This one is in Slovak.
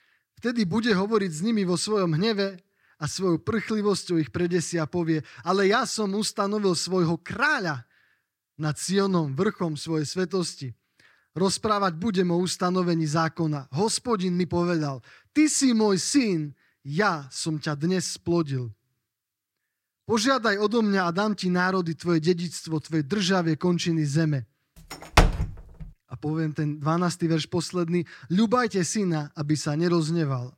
Vtedy bude hovoriť s nimi vo svojom hneve a svojou prchlivosťou ich predesia a povie, ale ja som ustanovil svojho kráľa nad Sionom, vrchom svojej svetosti. Rozprávať budem o ustanovení zákona. Hospodin mi povedal, ty si môj syn, ja som ťa dnes splodil. Požiadaj odo mňa a dám ti národy tvoje dedictvo, tvoje države, končiny zeme a poviem ten 12. verš posledný, ľubajte syna, aby sa nerozneval